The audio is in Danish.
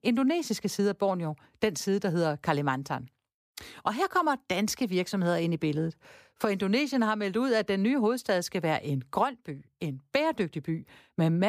indonesiske side af Borneo, den side, der hedder Kalimantan. Og her kommer danske virksomheder ind i billedet. For Indonesien har meldt ud, at den nye hovedstad skal være en grøn by, en bæredygtig by, med